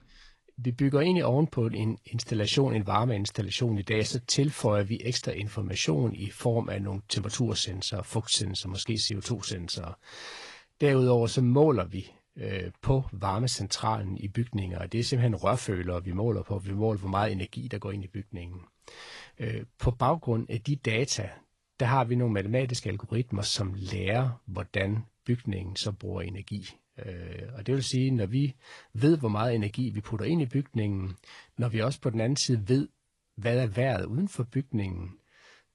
Vi bygger egentlig ovenpå en installation, en varmeinstallation i dag, så tilføjer vi ekstra information i form af nogle temperatursensorer, fugtsensorer, måske CO2-sensorer. Derudover så måler vi på varmecentralen i bygninger. Det er simpelthen rørfølere, vi måler på. Vi måler, hvor meget energi, der går ind i bygningen. På baggrund af de data, der har vi nogle matematiske algoritmer, som lærer, hvordan bygningen så bruger energi. Og det vil sige, når vi ved, hvor meget energi, vi putter ind i bygningen, når vi også på den anden side ved, hvad er været uden for bygningen,